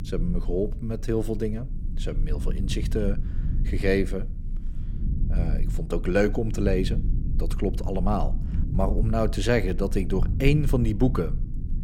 Ze hebben me geholpen met heel veel dingen. Ze hebben me heel veel inzichten gegeven. Uh, ik vond het ook leuk om te lezen. Dat klopt allemaal. Maar om nou te zeggen dat ik door één van die boeken